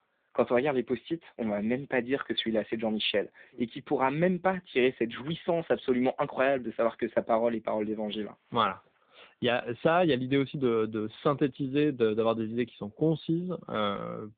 quand on regarde les post its on va même pas dire que celui-là c'est Jean-Michel et qui pourra même pas tirer cette jouissance absolument incroyable de savoir que sa parole est parole d'évangile hein. voilà il y a ça il y a l'idée aussi de, de synthétiser de, d'avoir des idées qui sont concises euh,